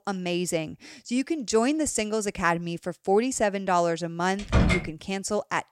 amazing. So you can join the Singles Academy for $47 a month. You can cancel at